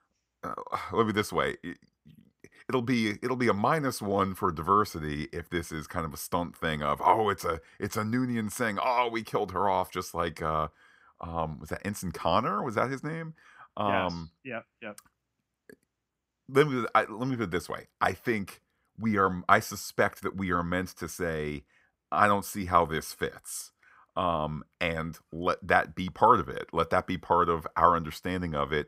let me this way it, it'll be it'll be a minus one for diversity if this is kind of a stunt thing of oh it's a it's a noonian saying oh we killed her off just like uh um was that Ensign connor was that his name yes. um yeah yeah let me I, let me put it this way i think we are i suspect that we are meant to say i don't see how this fits um and let that be part of it let that be part of our understanding of